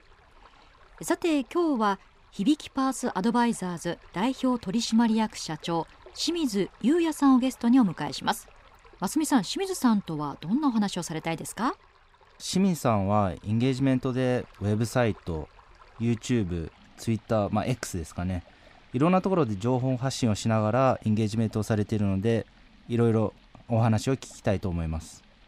。さて今日は響きパースアドバイザーズ代表取締役社長清水裕也さんをゲストにお迎えします増美さん清水さんとはどんなお話をされたいですか清水さんはエンゲージメントでウェブサイト YouTube、Twitter、まあ、X ですかねいろんなところで情報発信をしながらエンゲージメントをされているのでいろいろお話を聞きたいと思います